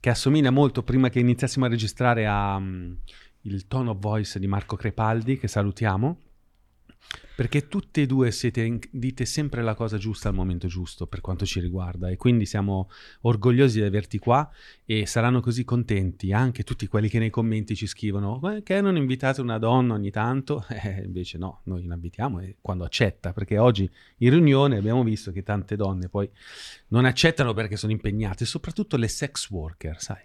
Che assomiglia molto prima che iniziassimo a registrare a, mm, il tone of voice di Marco Crepaldi che salutiamo perché tutte e due siete, in- dite sempre la cosa giusta al momento giusto per quanto ci riguarda e quindi siamo orgogliosi di averti qua e saranno così contenti anche tutti quelli che nei commenti ci scrivono che non invitate una donna ogni tanto eh, invece no, noi inabitiamo e quando accetta perché oggi in riunione abbiamo visto che tante donne poi non accettano perché sono impegnate soprattutto le sex worker